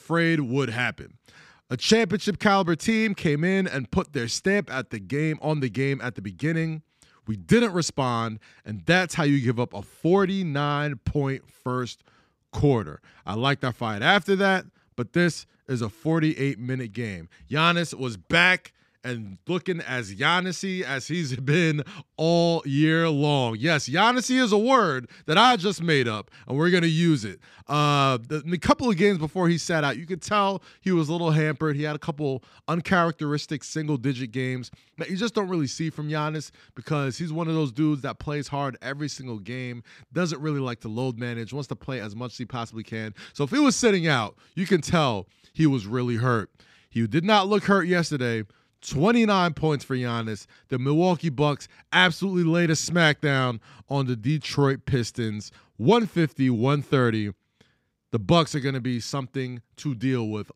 would happen. A championship caliber team came in and put their stamp at the game on the game at the beginning. We didn't respond, and that's how you give up a 49-point first quarter. I liked our fight after that, but this is a 48-minute game. Giannis was back. And looking as Giannis as he's been all year long. Yes, Giannis is a word that I just made up, and we're gonna use it. Uh, the, the couple of games before he sat out, you could tell he was a little hampered. He had a couple uncharacteristic single-digit games that you just don't really see from Giannis because he's one of those dudes that plays hard every single game, doesn't really like to load manage, wants to play as much as he possibly can. So if he was sitting out, you can tell he was really hurt. He did not look hurt yesterday. 29 points for Giannis. The Milwaukee Bucks absolutely laid a smackdown on the Detroit Pistons. 150, 130. The Bucks are going to be something to deal with